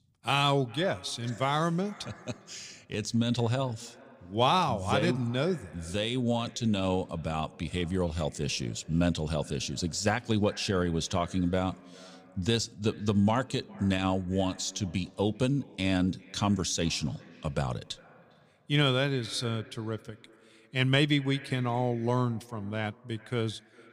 I'll guess environment. it's mental health. Wow, they, I didn't know that. They want to know about behavioral health issues, mental health issues, exactly what Sherry was talking about this the the market now wants to be open and conversational about it you know that is uh, terrific and maybe we can all learn from that because